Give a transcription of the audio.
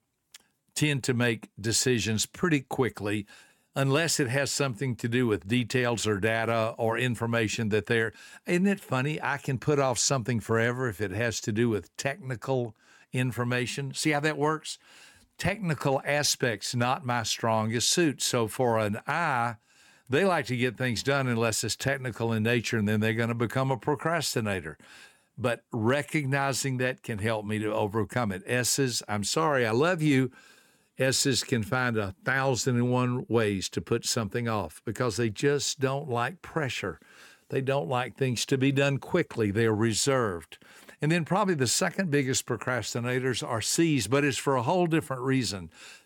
tend to make decisions pretty quickly, unless it has something to do with details or data or information that they're. Isn't it funny? I can put off something forever if it has to do with technical. Information. See how that works? Technical aspects, not my strongest suit. So for an I, they like to get things done unless it's technical in nature and then they're going to become a procrastinator. But recognizing that can help me to overcome it. S's, I'm sorry, I love you. S's can find a thousand and one ways to put something off because they just don't like pressure. They don't like things to be done quickly. They're reserved. And then, probably the second biggest procrastinators are Cs, but it's for a whole different reason.